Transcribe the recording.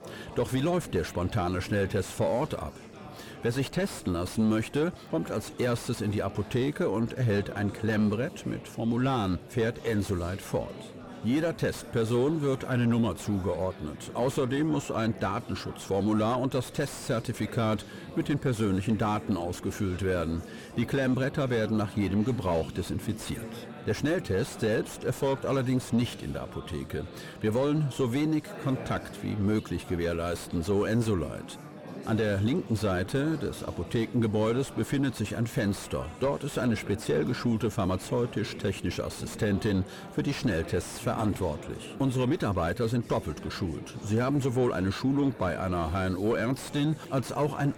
Doch wie läuft der spontane Schnelltest vor Ort ab? Wer sich testen lassen möchte, kommt als erstes in die Apotheke und erhält ein Klemmbrett mit Formularen, fährt Ensolight fort. Jeder Testperson wird eine Nummer zugeordnet. Außerdem muss ein Datenschutzformular und das Testzertifikat mit den persönlichen Daten ausgefüllt werden. Die Klemmbretter werden nach jedem Gebrauch desinfiziert. Der Schnelltest selbst erfolgt allerdings nicht in der Apotheke. Wir wollen so wenig Kontakt wie möglich gewährleisten, so Ensoleit. An der linken Seite des Apothekengebäudes befindet sich ein Fenster. Dort ist eine speziell geschulte pharmazeutisch-technische Assistentin für die Schnelltests verantwortlich. Unsere Mitarbeiter sind doppelt geschult. Sie haben sowohl eine Schulung bei einer HNO-Ärztin als auch ein